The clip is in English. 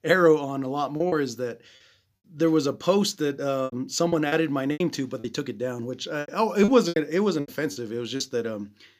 Arrow on a lot more is that. There was a post that um, someone added my name to, but they took it down. Which I, oh, it wasn't it wasn't offensive. It was just that um,